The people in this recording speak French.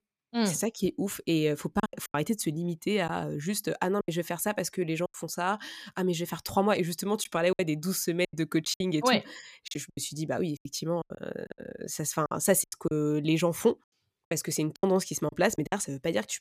c'est ça qui est ouf et faut pas, faut arrêter de se limiter à juste ah non mais je vais faire ça parce que les gens font ça ah mais je vais faire trois mois et justement tu parlais ouais des douze semaines de coaching et ouais. tout je, je me suis dit bah oui effectivement euh, ça se ça c'est ce que les gens font parce que c'est une tendance qui se met en place, mais derrière, ça ne veut pas dire que tu